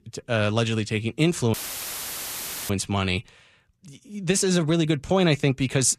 allegedly taking influence money? This is a really good point, I think, because